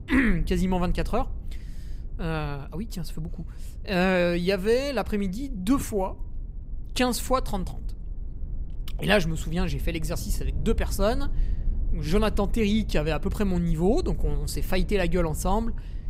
quasiment 24h. Euh, ah oui, tiens, ça fait beaucoup. Il euh, y avait l'après-midi deux fois, 15 fois 30-30. Et là, je me souviens, j'ai fait l'exercice avec deux personnes. Jonathan Terry, qui avait à peu près mon niveau, donc on, on s'est fighté la gueule ensemble.